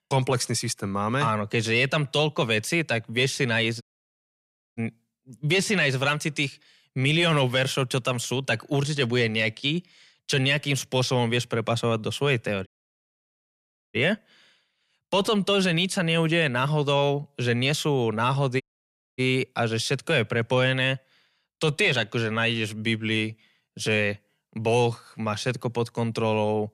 Komplexný systém máme. Áno, keďže je tam toľko vecí, tak vieš si nájsť, vieš si nájsť v rámci tých miliónov veršov, čo tam sú, tak určite bude nejaký, čo nejakým spôsobom vieš prepasovať do svojej teórie. Potom to, že nič sa neudeje náhodou, že nie sú náhody a že všetko je prepojené, to tiež akože nájdete v Biblii, že Boh má všetko pod kontrolou,